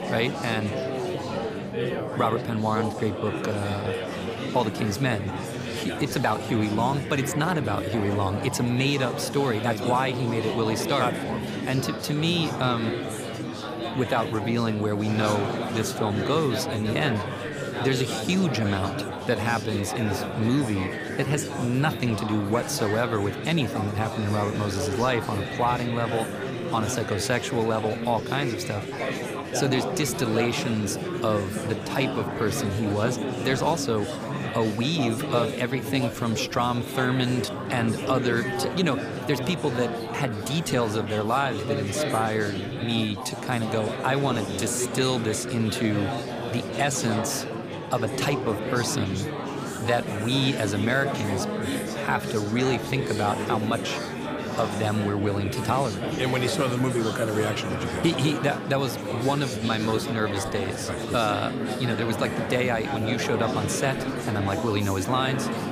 right? And Robert Penn Warren's great book, uh, all the King's Men, he, it's about Huey Long, but it's not about Huey Long. It's a made-up story. An That's idea. why he made it Willie Star and to to me, um, without revealing where we know this film goes in the end, there's a huge amount that happens in this movie that has nothing to do whatsoever with anything that happened in robert moses' life on a plotting level, on a psychosexual level, all kinds of stuff. so there's distillations of the type of person he was. there's also a weave of everything from strom thurmond and other, to, you know, there's people that had details of their lives that inspired me to kind of go, i want to distill this into the essence, of a type of person that we as Americans have to really think about how much of them we're willing to tolerate. And when he saw the movie, what kind of reaction did you get? He, he that, that was one of my most nervous days. Right, of uh, you know there was like the day I when you showed up on set and I'm like, will he know his lines?